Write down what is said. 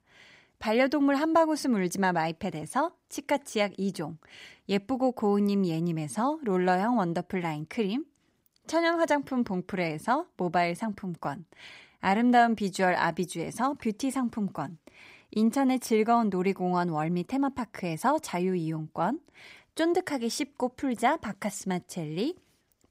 반려동물 한바구스 물지마 마이패드에서 치카치약 2종 예쁘고 고운님 예님에서 롤러형 원더풀 라인 크림 천연화장품 봉프레에서 모바일 상품권 아름다운 비주얼 아비주에서 뷰티 상품권 인천의 즐거운 놀이공원 월미 테마파크에서 자유이용권 쫀득하게 씹고 풀자 바카스마 첼리